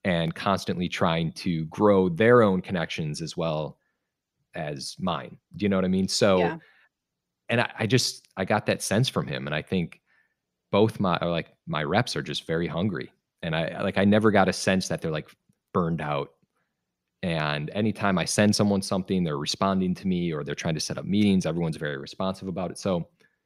and constantly trying to grow their own connections as well as mine. Do you know what I mean? So. Yeah. And I I just I got that sense from him, and I think both my like my reps are just very hungry, and I like I never got a sense that they're like burned out. And anytime I send someone something, they're responding to me or they're trying to set up meetings. Everyone's very responsive about it. So